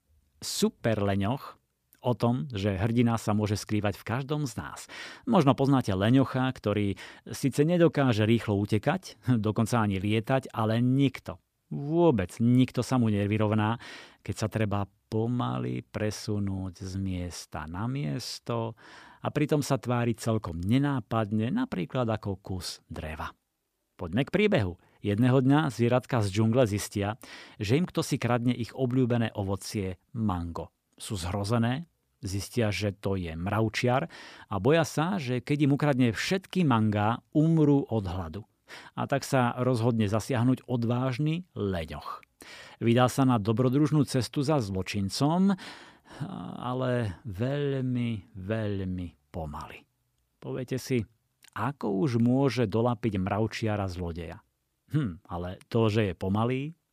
super leňoch, o tom, že hrdina sa môže skrývať v každom z nás. Možno poznáte leňocha, ktorý síce nedokáže rýchlo utekať, dokonca ani lietať, ale nikto, vôbec nikto sa mu nevyrovná, keď sa treba pomaly presunúť z miesta na miesto a pritom sa tvári celkom nenápadne, napríklad ako kus dreva. Poďme k príbehu. Jedného dňa zvieratka z džungle zistia, že im kto si kradne ich obľúbené ovocie mango. Sú zhrozené, zistia, že to je mravčiar a boja sa, že keď im ukradne všetky manga, umrú od hladu. A tak sa rozhodne zasiahnuť odvážny leňoch. Vydá sa na dobrodružnú cestu za zločincom, ale veľmi, veľmi pomaly. Poviete si, ako už môže dolapiť mravčiara zlodeja? Hmm, ale to, že je pomalý